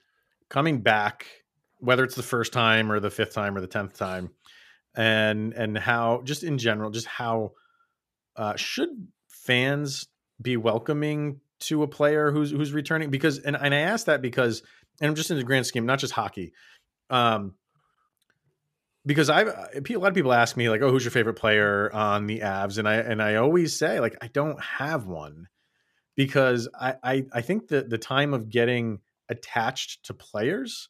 coming back whether it's the first time or the fifth time or the 10th time and and how just in general just how uh should fans be welcoming to a player who's who's returning, because and, and I ask that because and I'm just in the grand scheme, not just hockey, um, because I've, a lot of people ask me like, oh, who's your favorite player on the ABS? And I and I always say like, I don't have one, because I I, I think that the time of getting attached to players,